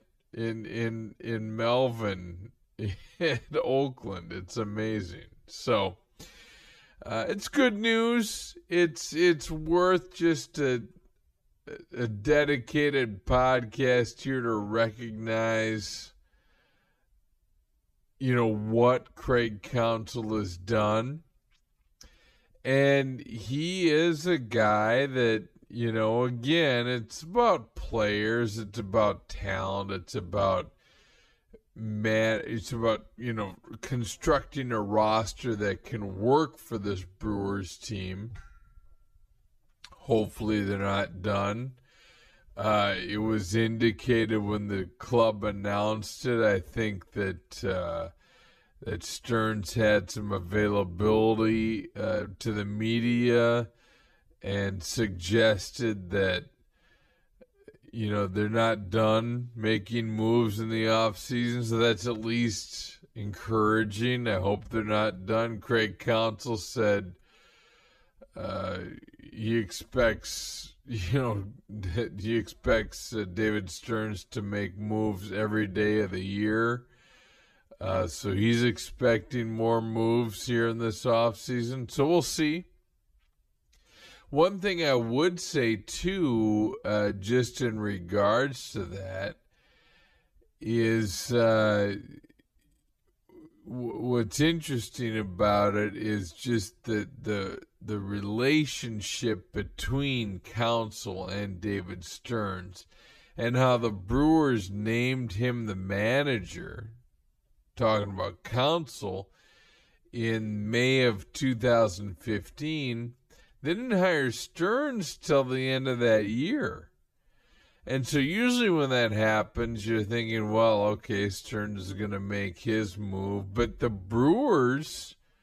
in in, in Melvin at Oakland. It's amazing. So, uh, it's good news. It's it's worth just a a dedicated podcast here to recognize, you know, what Craig Council has done, and he is a guy that you know. Again, it's about players. It's about talent. It's about man. It's about you know constructing a roster that can work for this Brewers team. Hopefully, they're not done. Uh, it was indicated when the club announced it I think that uh, that Stearns had some availability uh, to the media and suggested that you know they're not done making moves in the offseason so that's at least encouraging I hope they're not done Craig Council said uh, he expects you know that he expects uh, David Stearns to make moves every day of the year uh, so he's expecting more moves here in this offseason so we'll see one thing I would say too uh, just in regards to that is uh, what's interesting about it is just the, the, the relationship between council and david stearns and how the brewers named him the manager. talking about council in may of 2015 they didn't hire stearns till the end of that year and so usually when that happens you're thinking well okay stearns is going to make his move but the brewers